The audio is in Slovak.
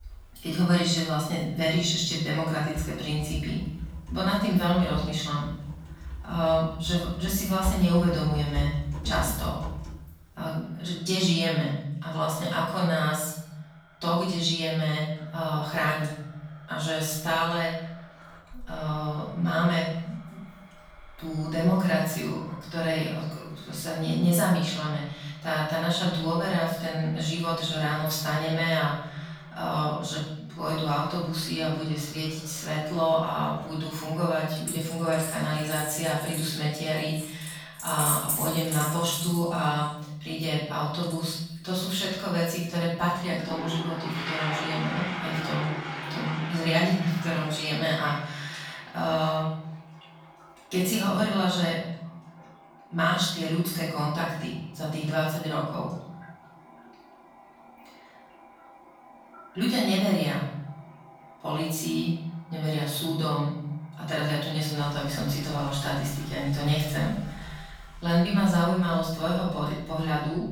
keď hovoríš, že vlastne veríš ešte v demokratické princípy, Bo nad tým veľmi rozmýšľam, že si vlastne neuvedomujeme často, že kde žijeme a vlastne ako nás to, kde žijeme, chráni. A že stále máme tú demokraciu, o ktorej sa nezamýšľame. Tá, tá naša dôvera v ten život, že ráno vstaneme a uh, že pôjdu autobusy a bude svietiť svetlo a budú fungovať, bude fungovať kanalizácia a prídu smetiari a, a pôjdem na poštu a príde autobus. To sú všetko veci, ktoré patria k tomu životu, v ktorom žijeme. Aj v tom, v tom zriadení, v ktorom žijeme. A uh, keď si hovorila, že máš tie ľudské kontakty za tých 20 rokov. Ľudia neveria policii, neveria súdom, a teraz ja tu nesom na to, aby som citovala štatistiky, ani to nechcem, len by ma zaujímalo z tvojho pohľadu,